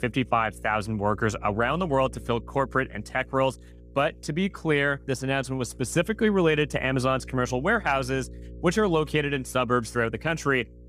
workers around the world to fill corporate and tech roles. But to be clear, this announcement was specifically related to Amazon's commercial warehouses, which are located in suburbs throughout the country